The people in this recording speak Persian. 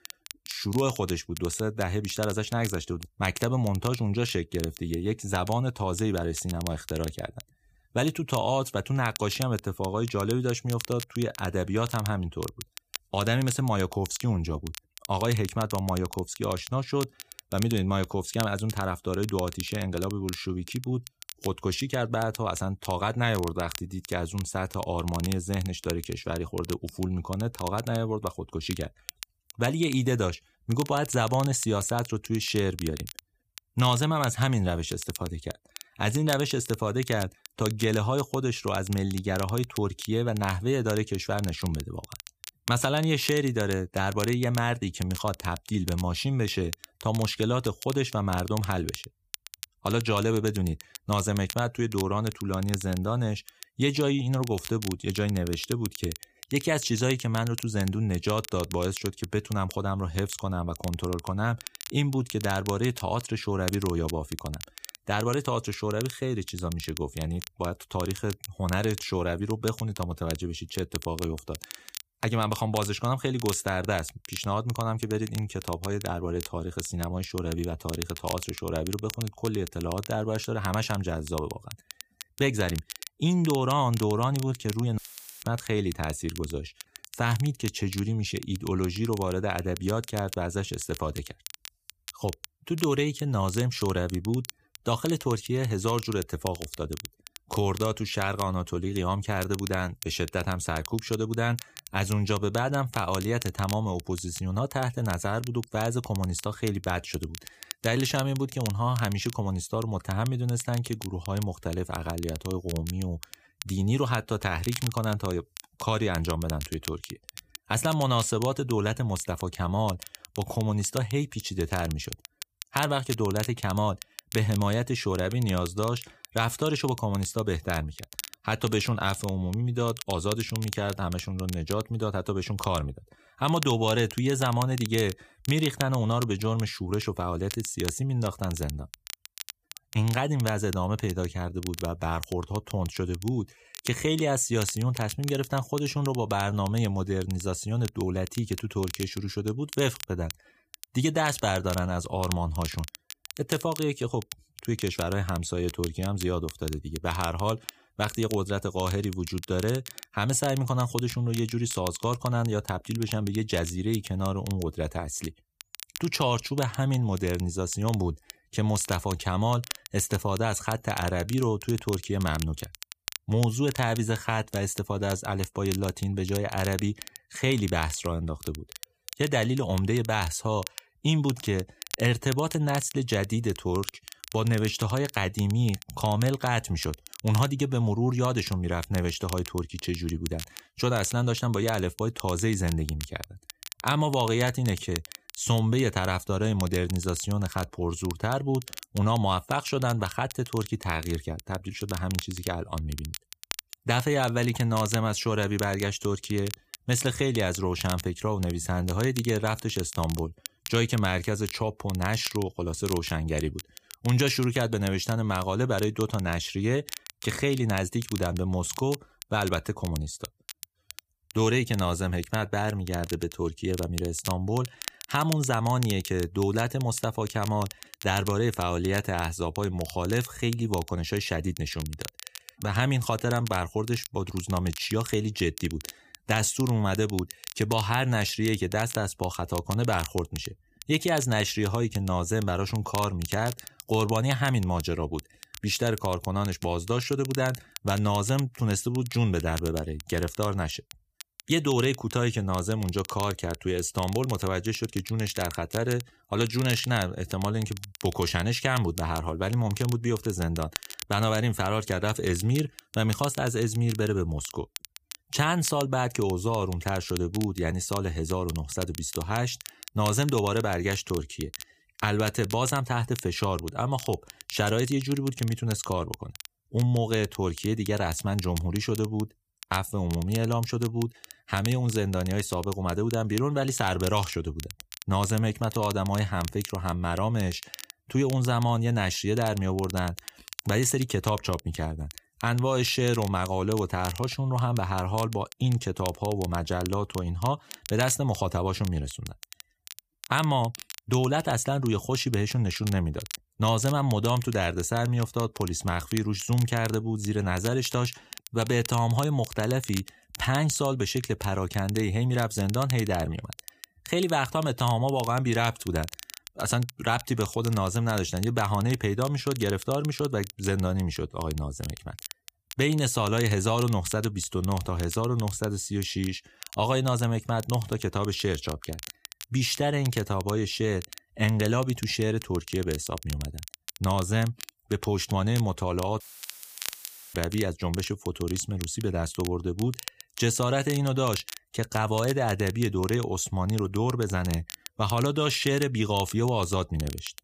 شروع خودش بود دو سه دهه بیشتر ازش نگذشته بود مکتب مونتاژ اونجا شکل گرفته یک زبان تازه برای سینما اختراع کردن ولی تو تئاتر و تو نقاشی هم اتفاقای جالبی داشت میافتاد توی ادبیات هم همینطور بود آدمی مثل مایاکوفسکی اونجا بود آقای حکمت با مایاکوفسکی آشنا شد و میدونید مایکوفسکی هم از اون طرفدارای دو آتیشه انقلاب بولشویکی بود خودکشی کرد بعد تا اصلا طاقت نیاورد وقتی دید که از اون سطح آرمانی ذهنش داره کشوری خورده افول میکنه طاقت نیاورد و خودکشی کرد ولی یه ایده داشت میگو باید زبان سیاست رو توی شعر بیاریم نازم هم از همین روش استفاده کرد از این روش استفاده کرد تا گله های خودش رو از ملیگره های ترکیه و نحوه اداره کشور نشون بده واقعا مثلا یه شعری داره درباره یه مردی که میخواد تبدیل به ماشین بشه تا مشکلات خودش و مردم حل بشه. حالا جالبه بدونید نازم حکمت توی دوران طولانی زندانش یه جایی این رو گفته بود یه جایی نوشته بود که یکی از چیزهایی که من رو تو زندون نجات داد باعث شد که بتونم خودم رو حفظ کنم و کنترل کنم این بود که درباره تئاتر شوروی رویا بافی کنم درباره تئاتر شوروی خیلی چیزا میشه گفت یعنی باید تاریخ هنر شوروی رو بخونید تا متوجه بشید چه اتفاقی افتاد اگه من بخوام بازش کنم خیلی گسترده است پیشنهاد میکنم که برید این کتاب های درباره تاریخ سینمای شوروی و تاریخ تئاتر شوروی رو بخونید کلی اطلاعات دربارش داره همش هم جذابه واقعا بگذریم این دوران دورانی بود که روی نازم حکمت خیلی تاثیر گذاشت فهمید که چجوری میشه ایدئولوژی رو وارد ادبیات کرد و ازش استفاده کرد خب تو دو دوره ای که نازم شوروی بود داخل ترکیه هزار جور اتفاق افتاده بود کردها تو شرق آناتولی قیام کرده بودند به شدت هم سرکوب شده بودند از اونجا به بعدم فعالیت تمام اپوزیسیون ها تحت نظر بود و وضع کمونیست ها خیلی بد شده بود دلیلش هم این بود که اونها همیشه کمونیست ها رو متهم میدونستان که گروه های مختلف اقلیت های قومی و دینی رو حتی تحریک میکنن تا کاری انجام بدن توی ترکیه اصلا مناسبات دولت مصطفی کمال با کمونیست ها هی پیچیده تر میشد هر وقت که دولت کمال به حمایت شوروی نیاز داشت رفتارش رو با کمونیست بهتر میکرد حتی بهشون عفو عمومی میداد، آزادشون میکرد، همشون رو نجات میداد، حتی بهشون کار میداد. اما دوباره توی یه زمان دیگه میریختن اونا رو به جرم شورش و فعالیت سیاسی مینداختن زندان. اینقدر این وضع ادامه پیدا کرده بود و برخوردها تند شده بود که خیلی از سیاسیون تصمیم گرفتن خودشون رو با برنامه مدرنیزاسیون دولتی که تو ترکیه شروع شده بود وفق بدن. دیگه دست بردارن از آرمان‌هاشون. اتفاقیه که خب توی کشورهای همسایه ترکیه هم زیاد افتاده دیگه به هر حال وقتی یه قدرت قاهری وجود داره همه سعی میکنن خودشون رو یه جوری سازگار کنن یا تبدیل بشن به یه جزیره کنار اون قدرت اصلی تو چارچوب همین مدرنیزاسیون بود که مصطفی کمال استفاده از خط عربی رو توی ترکیه ممنوع کرد موضوع تعویز خط و استفاده از الفبای لاتین به جای عربی خیلی بحث را انداخته بود یه دلیل عمده بحث ها این بود که ارتباط نسل جدید ترک با نوشته های قدیمی کامل قطع می شد اونها دیگه به مرور یادشون میرفت نوشته های ترکی چه جوری بودن چون اصلا داشتن با یه الفبای تازه زندگی میکردن اما واقعیت اینه که سنبه طرفدارای مدرنیزاسیون خط پرزورتر بود اونها موفق شدن و خط ترکی تغییر کرد تبدیل شد به همین چیزی که الان میبینید دفعه اولی که نازم از شوروی برگشت ترکیه مثل خیلی از روشنفکرها و نویسنده های دیگه رفتش استانبول جایی که مرکز چاپ و نشر و خلاصه روشنگری بود اونجا شروع کرد به نوشتن مقاله برای دو تا نشریه که خیلی نزدیک بودن به مسکو و البته کمونیستا. ای که نازم حکمت برمیگرده به ترکیه و میره استانبول همون زمانیه که دولت مصطفی کمال درباره فعالیت های مخالف خیلی واکنش های شدید نشون میداد و همین خاطرم هم برخوردش با روزنامه چیا خیلی جدی بود دستور اومده بود که با هر نشریه که دست از با خطا کنه برخورد میشه یکی از نشریه هایی که نازم براشون کار میکرد قربانی همین ماجرا بود بیشتر کارکنانش بازداشت شده بودند و نازم تونسته بود جون به در ببره گرفتار نشه یه دوره کوتاهی که نازم اونجا کار کرد توی استانبول متوجه شد که جونش در خطره حالا جونش نه احتمال اینکه بکشنش کم بود به هر حال ولی ممکن بود بیفته زندان بنابراین فرار کرد رفت ازمیر و میخواست از ازمیر بره به مسکو چند سال بعد که اوضاع آرومتر شده بود یعنی سال 1928 نازم دوباره برگشت ترکیه البته باز هم تحت فشار بود اما خب شرایط یه جوری بود که میتونست کار بکنه اون موقع ترکیه دیگه رسما جمهوری شده بود عفو عمومی اعلام شده بود همه اون زندانی های سابق اومده بودن بیرون ولی سر به راه شده بودن نازم حکمت و آدمای همفکر و هم مرامش توی اون زمان یه نشریه در می و یه سری کتاب چاپ میکردن انواع شعر و مقاله و طرهاشون رو هم به هر حال با این کتاب ها و مجلات و اینها به دست مخاطباشون میرسوندن اما دولت اصلا روی خوشی بهشون نشون نمیداد. نازم هم مدام تو دردسر میافتاد، پلیس مخفی روش زوم کرده بود، زیر نظرش داشت و به اتهامهای مختلفی پنج سال به شکل پراکنده هی میرفت زندان، هی در میومد. خیلی وقتها متهم واقعا بی ربط بودن. اصلا ربطی به خود نازم نداشتند. یه بهانه پیدا میشد، گرفتار میشد و زندانی میشد آقای نازم حکمت. بین سالهای 1929 تا 1936 آقای نازم حکمت 9 تا کتاب شعر چاپ کرد. بیشتر این کتاب های شعر انقلابی تو شعر ترکیه به حساب می اومدن. نازم به پشتوانه مطالعات شوروی از جنبش فوتوریسم روسی به دست آورده بود جسارت اینو داشت که قواعد ادبی دوره عثمانی رو دور بزنه و حالا داشت شعر بیغافیه و آزاد می